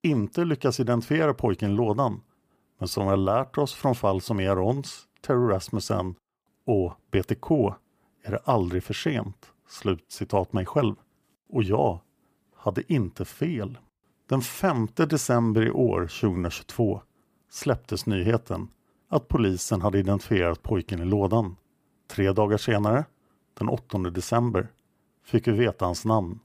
inte lyckats identifiera pojken i lådan. Men som vi har lärt oss från fall som Erons, Terrorasmussen och BTK är det aldrig för sent. Slut citat mig själv. Och jag hade inte fel. Den 5 december i år 2022 släpptes nyheten att polisen hade identifierat pojken i lådan. Tre dagar senare, den 8 december, fick vi veta hans namn,